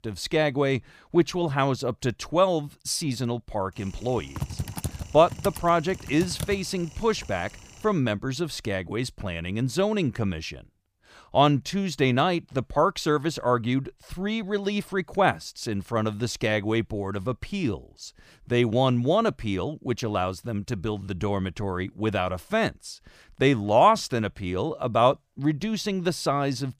of Skagway, which will house up to 12 seasonal park employees. But the project is facing pushback from members of Skagway's Planning and Zoning Commission. On Tuesday night, the Park Service argued three relief requests in front of the Skagway Board of Appeals. They won one appeal, which allows them to build the dormitory without a fence. They lost an appeal about reducing the size of